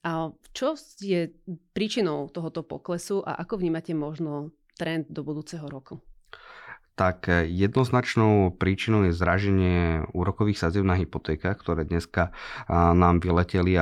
A čo je príčinou tohoto poklesu a ako vnímate možno trend do budúceho roku? tak jednoznačnou príčinou je zraženie úrokových sadziv na hypotékach, ktoré dnes nám vyleteli